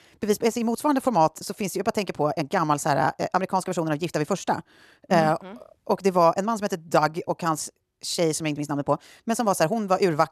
bevis, alltså, i motsvarande format så finns det ju, jag bara tänker på en gammal så här amerikanska versionen av Gifta vid första. Mm. Mm. Uh, och det var en man som hette Doug och hans tjej som jag inte minns namnet på, men som var så här, hon var